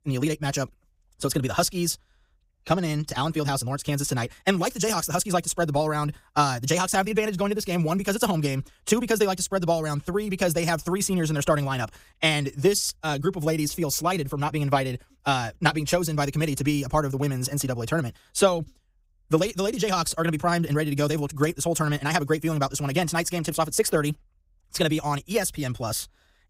in the Elite Eight matchup. So it's going to be the Huskies coming in to Allen Fieldhouse in Lawrence, Kansas tonight. And like the Jayhawks, the Huskies like to spread the ball around. Uh, the Jayhawks have the advantage going to this game one because it's a home game, two because they like to spread the ball around, three because they have three seniors in their starting lineup. And this uh, group of ladies feel slighted from not being invited, uh, not being chosen by the committee to be a part of the women's NCAA tournament. So, the late, the Lady Jayhawks are going to be primed and ready to go. They've looked great this whole tournament, and I have a great feeling about this one again. Tonight's game tips off at six thirty. It's going to be on ESPN Plus,